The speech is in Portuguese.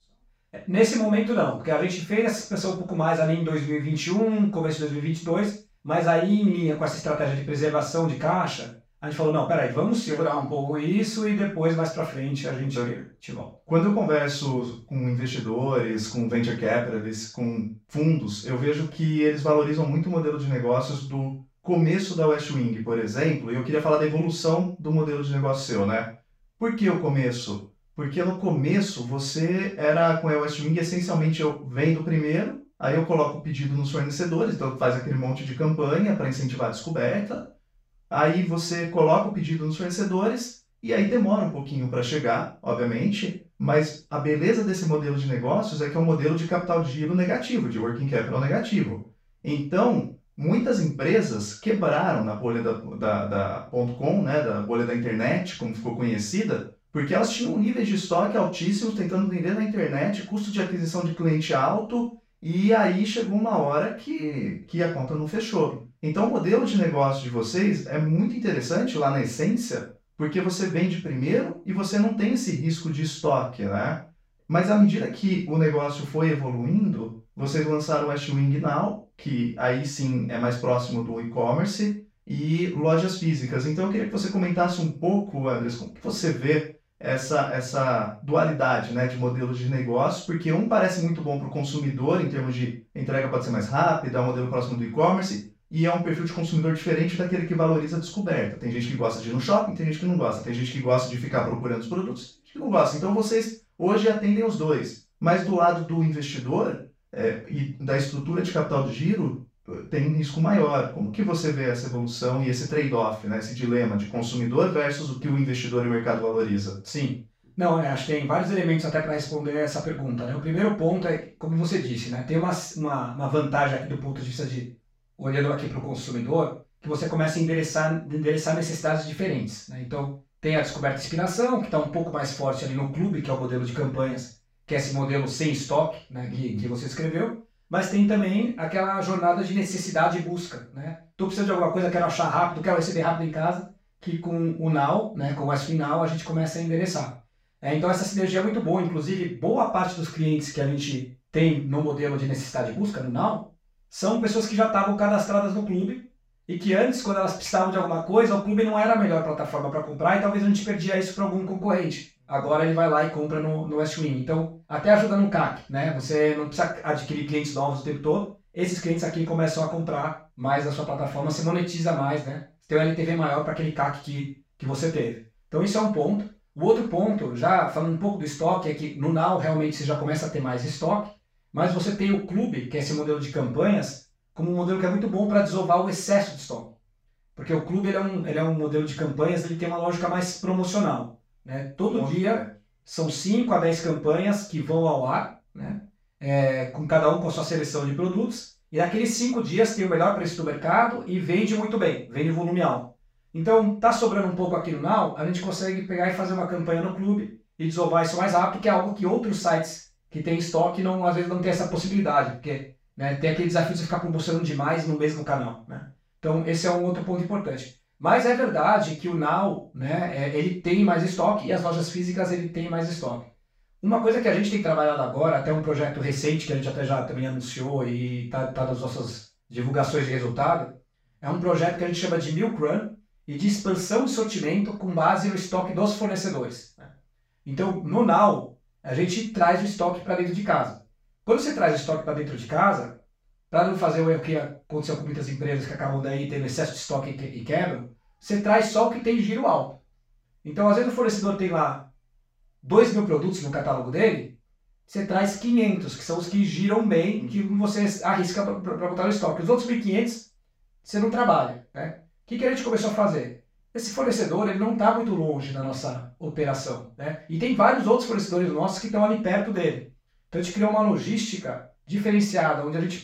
É, nesse momento não, porque a gente fez essa expansão um pouco mais ali em 2021, começo de 2022. Mas aí em linha com essa estratégia de preservação de caixa. A gente falou, não, peraí, vamos segurar um pouco isso e depois, mais para frente, a gente volta. Então, quando eu converso com investidores, com venture capitalists, com fundos, eu vejo que eles valorizam muito o modelo de negócios do começo da West Wing, por exemplo, e eu queria falar da evolução do modelo de negócio seu, né? Por que o começo? Porque no começo você era com a West Wing, essencialmente eu vendo primeiro, aí eu coloco o pedido nos fornecedores, então faz aquele monte de campanha para incentivar a descoberta, Aí você coloca o pedido nos fornecedores e aí demora um pouquinho para chegar, obviamente, mas a beleza desse modelo de negócios é que é um modelo de capital de giro negativo, de working capital negativo. Então, muitas empresas quebraram na bolha da, da, da ponto com, né? Da bolha da internet, como ficou conhecida, porque elas tinham um níveis de estoque altíssimos tentando vender na internet, custo de aquisição de cliente alto, e aí chegou uma hora que, que a conta não fechou. Então, o modelo de negócio de vocês é muito interessante lá na essência, porque você vende primeiro e você não tem esse risco de estoque, né? Mas à medida que o negócio foi evoluindo, vocês lançaram o West Wing Now, que aí sim é mais próximo do e-commerce, e lojas físicas. Então, eu queria que você comentasse um pouco, Andres, como que você vê essa, essa dualidade né, de modelos de negócio, porque um parece muito bom para o consumidor, em termos de entrega pode ser mais rápida, é um modelo próximo do e-commerce, e é um perfil de consumidor diferente daquele que valoriza a descoberta. Tem gente que gosta de ir no shopping, tem gente que não gosta. Tem gente que gosta de ficar procurando os produtos, tem gente que não gosta. Então, vocês hoje atendem os dois. Mas do lado do investidor é, e da estrutura de capital de giro, tem um risco maior. Como que você vê essa evolução e esse trade-off, né? esse dilema de consumidor versus o que o investidor e o mercado valoriza? Sim. não, é, Acho que tem vários elementos até para responder essa pergunta. Né? O primeiro ponto é, que, como você disse, né? tem uma, uma, uma vantagem aqui do ponto de vista de olhando aqui para o consumidor, que você começa a endereçar, endereçar necessidades diferentes. Né? Então, tem a descoberta e inspiração, que está um pouco mais forte ali no clube, que é o modelo de campanhas, que é esse modelo sem estoque, né? que, que você descreveu, mas tem também aquela jornada de necessidade e busca. Estou né? precisando de alguma coisa, quero achar rápido, quero receber rápido em casa, que com o Now, né? com o S&P a gente começa a endereçar. É, então, essa sinergia é muito boa, inclusive boa parte dos clientes que a gente tem no modelo de necessidade e busca, no Now, são pessoas que já estavam cadastradas no clube e que antes, quando elas precisavam de alguma coisa, o clube não era a melhor plataforma para comprar e talvez a gente perdia isso para algum concorrente. Agora ele vai lá e compra no, no Westwing wing Então, até ajuda no CAC, né? Você não precisa adquirir clientes novos o tempo todo. Esses clientes aqui começam a comprar mais na sua plataforma, você monetiza mais, né? Você tem um LTV maior para aquele CAC que, que você teve. Então, isso é um ponto. O outro ponto, já falando um pouco do estoque, é que no Now, realmente, você já começa a ter mais estoque. Mas você tem o clube, que é esse modelo de campanhas, como um modelo que é muito bom para desovar o excesso de estoque. Porque o clube ele é, um, ele é um modelo de campanhas, ele tem uma lógica mais promocional. Né? Todo um dia são 5 a 10 campanhas que vão ao ar, né? é, Com cada um com a sua seleção de produtos, e naqueles cinco dias tem o melhor preço do mercado e vende muito bem, vende volume alto. Então, tá sobrando um pouco aqui no Now, a gente consegue pegar e fazer uma campanha no clube e desovar isso mais rápido, que é algo que outros sites que tem estoque, não, às vezes não tem essa possibilidade, porque né, tem aquele desafio de você ficar promocionando demais no mesmo canal. Né? Então, esse é um outro ponto importante. Mas é verdade que o Now né, é, ele tem mais estoque e as lojas físicas ele tem mais estoque. Uma coisa que a gente tem trabalhado agora, até um projeto recente que a gente até já também anunciou e está tá nas nossas divulgações de resultado, é um projeto que a gente chama de Milk Run e de expansão de sortimento com base no estoque dos fornecedores. Né? Então, no Now... A gente traz o estoque para dentro de casa. Quando você traz o estoque para dentro de casa, para não fazer o erro que aconteceu com muitas empresas que acabam daí tendo excesso de estoque e quebram, você traz só o que tem giro alto. Então, às vezes, o fornecedor tem lá 2 mil produtos no catálogo dele, você traz 500, que são os que giram bem, hum. que você arrisca para botar no estoque. Os outros 1.500, você não trabalha. Né? O que, que a gente começou a fazer? Esse fornecedor ele não está muito longe da nossa operação, né? E tem vários outros fornecedores nossos que estão ali perto dele. Então a gente criou uma logística diferenciada onde a gente